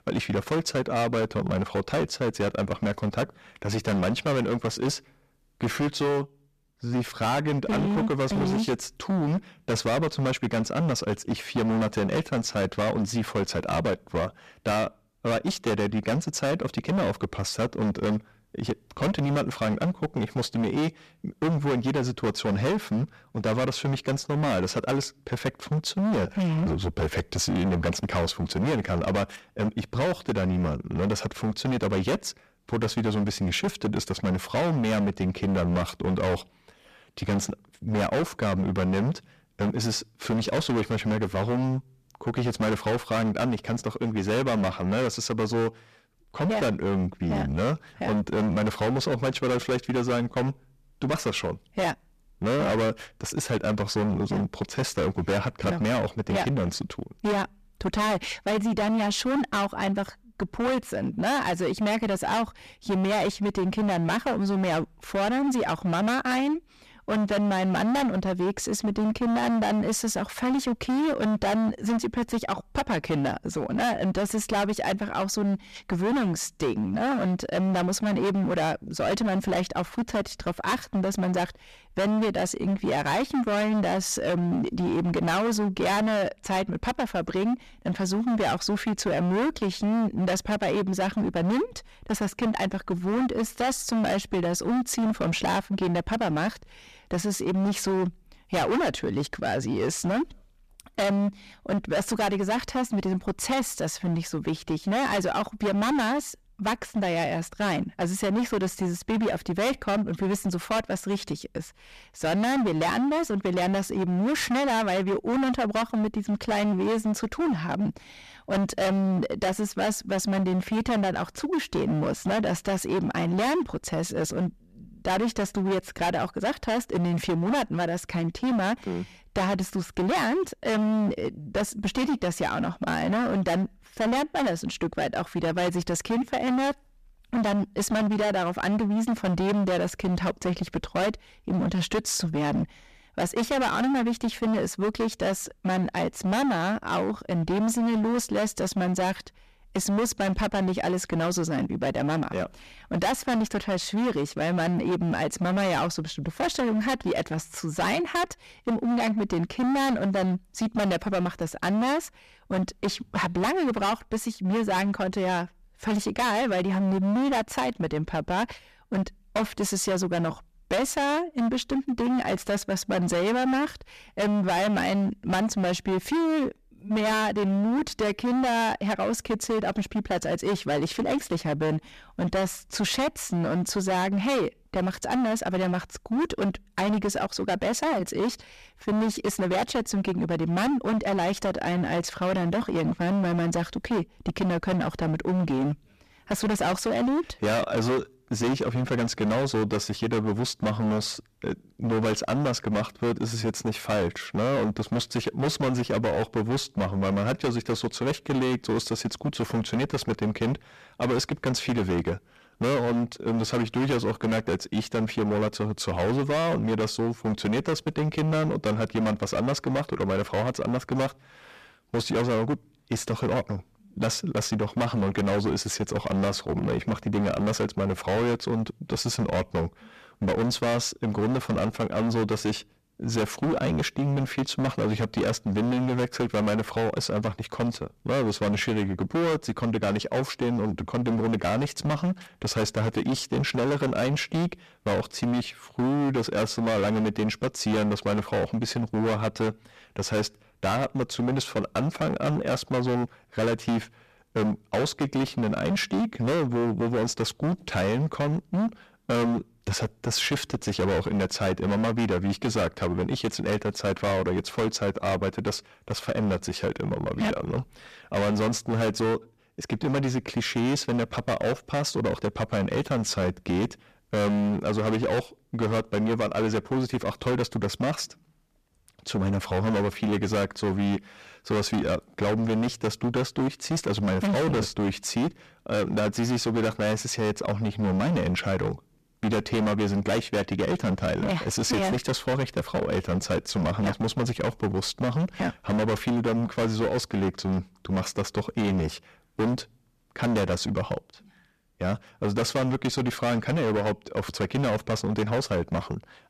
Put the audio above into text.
weil ich wieder Vollzeit arbeite und meine Frau Teilzeit. Sie hat einfach mehr Kontakt, dass ich dann manchmal, wenn irgendwas ist, gefühlt so sie fragend hey, angucke, was hey. muss ich jetzt tun. Das war aber zum Beispiel ganz anders, als ich vier Monate in Elternzeit war und sie Vollzeit arbeiten war. Da war ich der, der die ganze Zeit auf die Kinder aufgepasst hat und ähm, ich konnte niemanden fragend angucken. Ich musste mir eh irgendwo in jeder Situation helfen und da war das für mich ganz normal. Das hat alles perfekt funktioniert, ja. also so perfekt, dass in dem ganzen Chaos funktionieren kann. Aber ähm, ich brauchte da niemanden. Ne? Das hat funktioniert. Aber jetzt, wo das wieder so ein bisschen geschiftet ist, dass meine Frau mehr mit den Kindern macht und auch die ganzen mehr Aufgaben übernimmt, ähm, ist es für mich auch so, wo ich manchmal merke: Warum gucke ich jetzt meine Frau fragend an? Ich kann es doch irgendwie selber machen. Ne? Das ist aber so. Kommt ja. dann irgendwie, ja. ne? Ja. Und ähm, meine Frau muss auch manchmal dann vielleicht wieder sagen: komm, du machst das schon. Ja. Ne? ja. Aber das ist halt einfach so ein, so ein ja. Prozess da irgendwo. Wer hat gerade genau. mehr auch mit den ja. Kindern zu tun? Ja, total. Weil sie dann ja schon auch einfach gepolt sind. Ne? Also ich merke das auch, je mehr ich mit den Kindern mache, umso mehr fordern sie auch Mama ein. Und wenn mein Mann dann unterwegs ist mit den Kindern, dann ist es auch völlig okay. Und dann sind sie plötzlich auch Papakinder so, ne? Und das ist, glaube ich, einfach auch so ein Gewöhnungsding. Ne? Und ähm, da muss man eben oder sollte man vielleicht auch frühzeitig darauf achten, dass man sagt, wenn wir das irgendwie erreichen wollen, dass ähm, die eben genauso gerne Zeit mit Papa verbringen, dann versuchen wir auch so viel zu ermöglichen, dass Papa eben Sachen übernimmt, dass das Kind einfach gewohnt ist, dass zum Beispiel das Umziehen vom Schlafengehen der Papa macht dass es eben nicht so ja, unnatürlich quasi ist. Ne? Und was du gerade gesagt hast mit diesem Prozess, das finde ich so wichtig. Ne? Also auch wir Mamas wachsen da ja erst rein. Also es ist ja nicht so, dass dieses Baby auf die Welt kommt und wir wissen sofort, was richtig ist, sondern wir lernen das und wir lernen das eben nur schneller, weil wir ununterbrochen mit diesem kleinen Wesen zu tun haben. Und ähm, das ist was, was man den Vätern dann auch zugestehen muss, ne? dass das eben ein Lernprozess ist und Dadurch, dass du jetzt gerade auch gesagt hast, in den vier Monaten war das kein Thema, hm. da hattest du es gelernt. Das bestätigt das ja auch nochmal. Ne? Und dann verlernt man das ein Stück weit auch wieder, weil sich das Kind verändert. Und dann ist man wieder darauf angewiesen, von dem, der das Kind hauptsächlich betreut, ihm unterstützt zu werden. Was ich aber auch nochmal wichtig finde, ist wirklich, dass man als Mama auch in dem Sinne loslässt, dass man sagt, es muss beim Papa nicht alles genauso sein wie bei der Mama. Ja. Und das fand ich total schwierig, weil man eben als Mama ja auch so bestimmte Vorstellungen hat, wie etwas zu sein hat im Umgang mit den Kindern. Und dann sieht man, der Papa macht das anders. Und ich habe lange gebraucht, bis ich mir sagen konnte, ja, völlig egal, weil die haben eine Mega Zeit mit dem Papa. Und oft ist es ja sogar noch besser in bestimmten Dingen als das, was man selber macht, ähm, weil mein Mann zum Beispiel viel mehr den Mut der Kinder herauskitzelt auf dem Spielplatz als ich, weil ich viel ängstlicher bin und das zu schätzen und zu sagen, hey, der macht's anders, aber der macht's gut und einiges auch sogar besser als ich, finde ich ist eine Wertschätzung gegenüber dem Mann und erleichtert einen als Frau dann doch irgendwann, weil man sagt, okay, die Kinder können auch damit umgehen. Hast du das auch so erlebt? Ja, also sehe ich auf jeden Fall ganz genauso, dass sich jeder bewusst machen muss, nur weil es anders gemacht wird, ist es jetzt nicht falsch. Ne? Und das muss, sich, muss man sich aber auch bewusst machen, weil man hat ja sich das so zurechtgelegt, so ist das jetzt gut, so funktioniert das mit dem Kind. Aber es gibt ganz viele Wege. Ne? Und ähm, das habe ich durchaus auch gemerkt, als ich dann vier Monate zu Hause war und mir das so funktioniert das mit den Kindern und dann hat jemand was anders gemacht oder meine Frau hat es anders gemacht, musste ich auch sagen, gut, ist doch in Ordnung. Das, lass sie doch machen. Und genauso ist es jetzt auch andersrum. Ich mache die Dinge anders als meine Frau jetzt und das ist in Ordnung. Und bei uns war es im Grunde von Anfang an so, dass ich sehr früh eingestiegen bin, viel zu machen. Also ich habe die ersten Windeln gewechselt, weil meine Frau es einfach nicht konnte. Das war eine schwierige Geburt. Sie konnte gar nicht aufstehen und konnte im Grunde gar nichts machen. Das heißt, da hatte ich den schnelleren Einstieg, war auch ziemlich früh das erste Mal lange mit denen spazieren, dass meine Frau auch ein bisschen Ruhe hatte. Das heißt... Da hat man zumindest von Anfang an erstmal so einen relativ ähm, ausgeglichenen Einstieg, ne, wo, wo wir uns das gut teilen konnten. Ähm, das hat, das shiftet sich aber auch in der Zeit immer mal wieder, wie ich gesagt habe. Wenn ich jetzt in Elterzeit war oder jetzt Vollzeit arbeite, das, das verändert sich halt immer mal wieder. Ja. Ne? Aber ansonsten halt so, es gibt immer diese Klischees, wenn der Papa aufpasst oder auch der Papa in Elternzeit geht. Ähm, also habe ich auch gehört, bei mir waren alle sehr positiv, ach toll, dass du das machst. Zu meiner Frau haben aber viele gesagt, so wie sowas wie, glauben wir nicht, dass du das durchziehst, also meine Frau das durchzieht. Äh, da hat sie sich so gedacht, naja, es ist ja jetzt auch nicht nur meine Entscheidung. Wieder Thema, wir sind gleichwertige Elternteile. Ja. Es ist jetzt ja. nicht das Vorrecht der Frau, Elternzeit zu machen. Ja. Das muss man sich auch bewusst machen. Ja. Haben aber viele dann quasi so ausgelegt, so, du machst das doch eh nicht. Und kann der das überhaupt? Ja, also das waren wirklich so die Fragen, kann er überhaupt auf zwei Kinder aufpassen und den Haushalt machen?